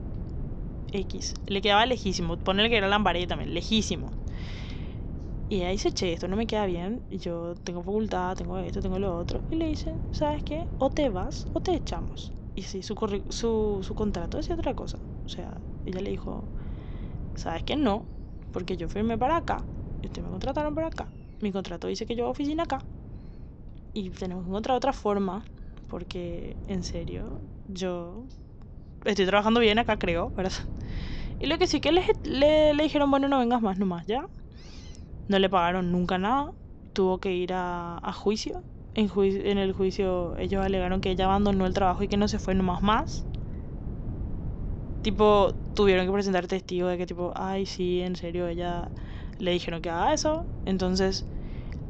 X. Le quedaba lejísimo, poner que era lambareí también, lejísimo. Y ahí se che, esto no me queda bien. Y yo tengo facultad, tengo esto, tengo lo otro. Y le dicen, ¿sabes qué? O te vas o te echamos. Y si sí, su, corri- su, su contrato decía otra cosa. O sea, ella le dijo, ¿sabes qué? No, porque yo firmé para acá. Y usted me contrataron para acá. Mi contrato dice que yo voy oficina acá. Y tenemos que encontrar otra forma, porque en serio, yo estoy trabajando bien acá, creo, ¿verdad? Y lo que sí que le, le, le dijeron, bueno, no vengas más, no más, ya. No le pagaron nunca nada, tuvo que ir a, a juicio. En, ju, en el juicio ellos alegaron que ella abandonó el trabajo y que no se fue, no más, más Tipo, tuvieron que presentar testigo de que, tipo, ay, sí, en serio, ella le dijeron que haga eso. Entonces...